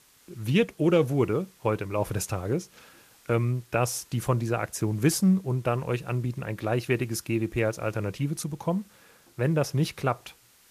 wird oder wurde heute im laufe des tages dass die von dieser Aktion wissen und dann euch anbieten, ein gleichwertiges GWP als Alternative zu bekommen. Wenn das nicht klappt,